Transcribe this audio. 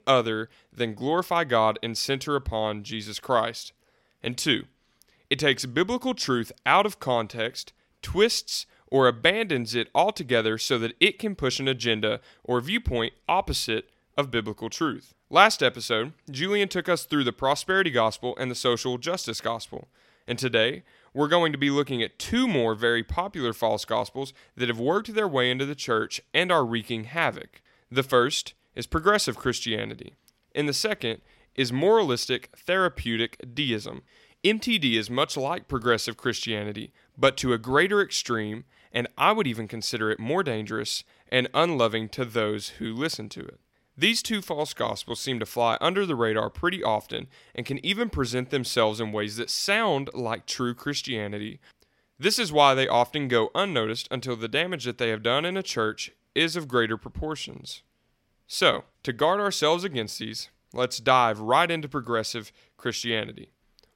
other than glorify god and center upon jesus christ and two it takes biblical truth out of context twists or abandons it altogether so that it can push an agenda or viewpoint opposite of biblical truth Last episode, Julian took us through the prosperity gospel and the social justice gospel. And today, we're going to be looking at two more very popular false gospels that have worked their way into the church and are wreaking havoc. The first is progressive Christianity, and the second is moralistic, therapeutic deism. MTD is much like progressive Christianity, but to a greater extreme, and I would even consider it more dangerous and unloving to those who listen to it. These two false gospels seem to fly under the radar pretty often and can even present themselves in ways that sound like true Christianity. This is why they often go unnoticed until the damage that they have done in a church is of greater proportions. So, to guard ourselves against these, let's dive right into progressive Christianity.